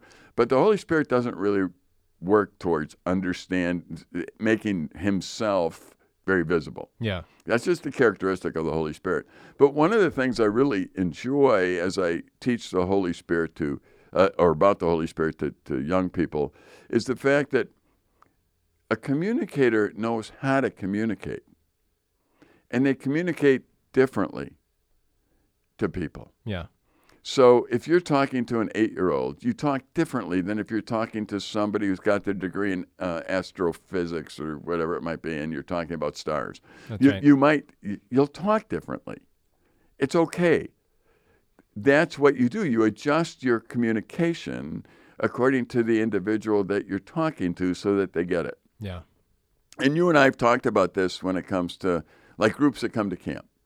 But the Holy Spirit doesn't really work towards understand making Himself very visible. Yeah, that's just the characteristic of the Holy Spirit. But one of the things I really enjoy as I teach the Holy Spirit to. Uh, or about the holy spirit to, to young people is the fact that a communicator knows how to communicate and they communicate differently to people yeah so if you're talking to an 8 year old you talk differently than if you're talking to somebody who's got their degree in uh, astrophysics or whatever it might be and you're talking about stars That's you, right. you might you'll talk differently it's okay that's what you do. You adjust your communication according to the individual that you're talking to so that they get it. Yeah. And you and I have talked about this when it comes to like groups that come to camp.